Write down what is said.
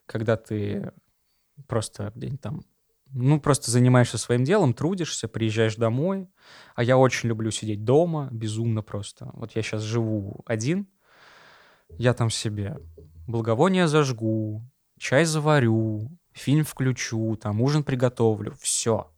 когда ты просто день там ну просто занимаешься своим делом трудишься приезжаешь домой а я очень люблю сидеть дома безумно просто вот я сейчас живу один я там себе благовония зажгу Чай заварю, фильм включу, там ужин приготовлю, все.